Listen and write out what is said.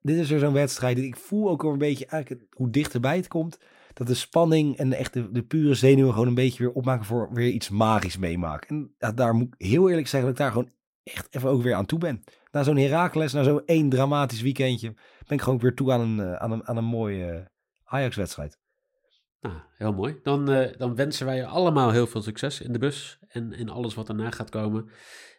dit is weer zo'n wedstrijd, dat ik voel ook al een beetje eigenlijk hoe dichterbij het komt dat de spanning en echt de, de pure zenuwen gewoon een beetje weer opmaken voor weer iets magisch meemaken. en daar moet ik heel eerlijk zeggen dat ik daar gewoon echt even ook weer aan toe ben, na zo'n Herakles na zo'n één dramatisch weekendje ben ik gewoon weer toe aan een, aan een, aan een mooie Ajax wedstrijd nou, heel mooi. Dan, uh, dan wensen wij je allemaal heel veel succes in de bus en in alles wat daarna gaat komen.